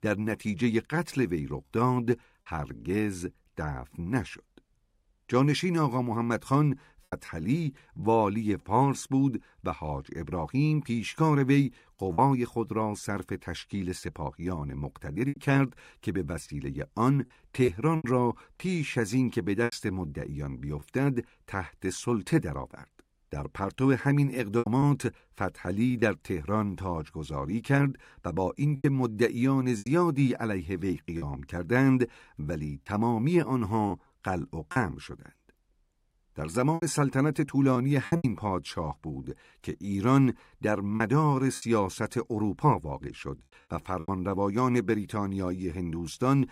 در نتیجه قتل وی رخ داد هرگز دفن نشد. جانشین آقا محمدخان فتحلی والی فارس بود و حاج ابراهیم پیشکار وی قوای خود را صرف تشکیل سپاهیان مقتدری کرد که به وسیله آن تهران را پیش از اینکه که به دست مدعیان بیفتد تحت سلطه درآورد. در پرتو همین اقدامات فتحلی در تهران تاجگذاری کرد و با اینکه مدعیان زیادی علیه وی قیام کردند ولی تمامی آنها علقام شدند. در زمان سلطنت طولانی همین پادشاه بود که ایران در مدار سیاست اروپا واقع شد و فرمانروایان بریتانیایی هندوستان